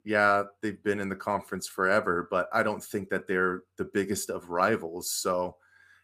yeah, they've been in the conference forever, but I don't think that they're the biggest of rivals. So